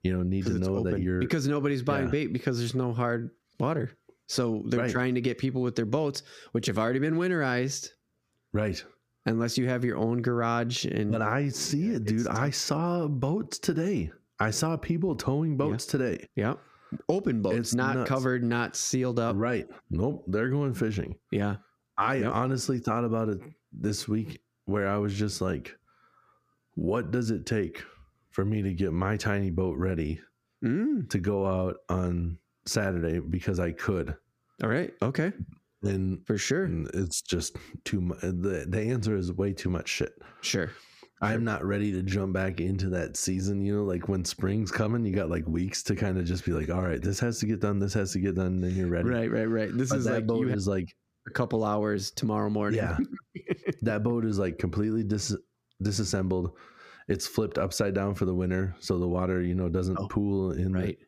you know need to know that you're because nobody's buying yeah. bait because there's no hard water so they're right. trying to get people with their boats which have already been winterized right unless you have your own garage and but i see yeah, it dude i like, saw boats today I saw people towing boats yeah. today. Yep, yeah. open boats. It's not nuts. covered, not sealed up. Right. Nope. They're going fishing. Yeah. I yep. honestly thought about it this week, where I was just like, "What does it take for me to get my tiny boat ready mm. to go out on Saturday?" Because I could. All right. Okay. And for sure, and it's just too much. the The answer is way too much shit. Sure. I'm not ready to jump back into that season. You know, like when spring's coming, you got like weeks to kind of just be like, all right, this has to get done. This has to get done. And then you're ready. Right, right, right. This but is, that like, boat is like a couple hours tomorrow morning. Yeah. that boat is like completely dis disassembled. It's flipped upside down for the winter. So the water, you know, doesn't oh, pool in right, the